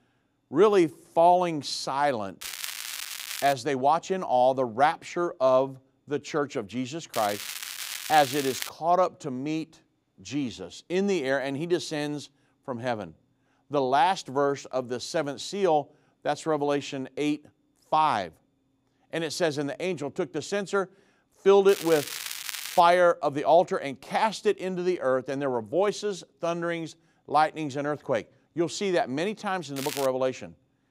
really falling silent as they watch in awe the rapture of the church of Jesus Christ as it is caught up to meet jesus in the air and he descends from heaven the last verse of the seventh seal that's revelation 8 5 and it says and the angel took the censer filled it with fire of the altar and cast it into the earth and there were voices thunderings lightnings and earthquake you'll see that many times in the book of revelation